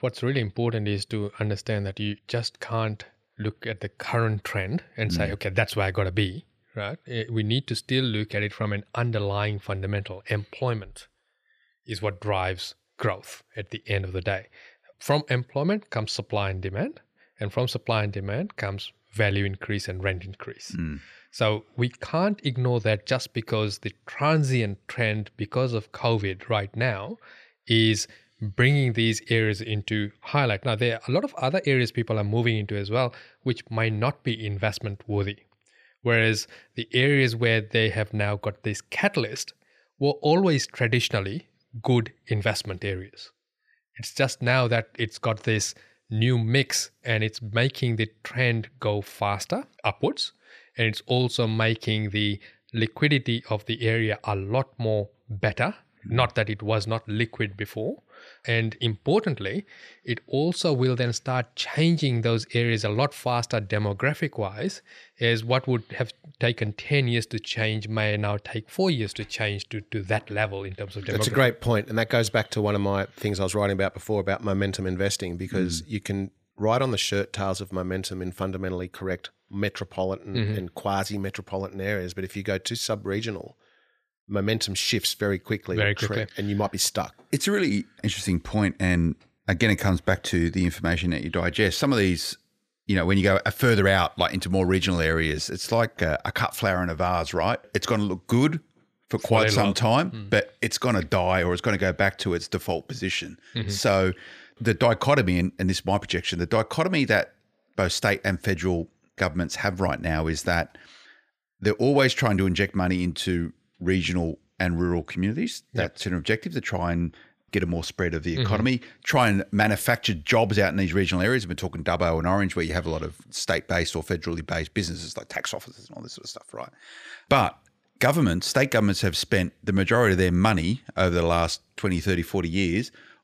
what's really important is to understand that you just can't look at the current trend and mm. say, okay, that's where I got to be right we need to still look at it from an underlying fundamental employment is what drives growth at the end of the day from employment comes supply and demand and from supply and demand comes value increase and rent increase mm. so we can't ignore that just because the transient trend because of covid right now is bringing these areas into highlight now there are a lot of other areas people are moving into as well which might not be investment worthy Whereas the areas where they have now got this catalyst were always traditionally good investment areas. It's just now that it's got this new mix and it's making the trend go faster upwards. And it's also making the liquidity of the area a lot more better. Not that it was not liquid before. And importantly, it also will then start changing those areas a lot faster demographic wise, as what would have taken 10 years to change may now take four years to change to, to that level in terms of demographics. That's a great point. And that goes back to one of my things I was writing about before about momentum investing, because mm-hmm. you can write on the shirt tails of momentum in fundamentally correct metropolitan mm-hmm. and quasi metropolitan areas. But if you go to sub regional, momentum shifts very quickly, very quickly. Correct, and you might be stuck it's a really interesting point and again it comes back to the information that you digest some of these you know when you go a further out like into more regional areas it's like a, a cut flower in a vase right it's going to look good for quite, quite some long. time mm-hmm. but it's going to die or it's going to go back to its default position mm-hmm. so the dichotomy and this is my projection the dichotomy that both state and federal governments have right now is that they're always trying to inject money into regional and rural communities. That's yep. an objective to try and get a more spread of the economy. Mm-hmm. Try and manufacture jobs out in these regional areas. We've been talking Dubbo and Orange, where you have a lot of state based or federally based businesses like tax offices and all this sort of stuff, right? But governments, state governments have spent the majority of their money over the last 20, 30, 40 years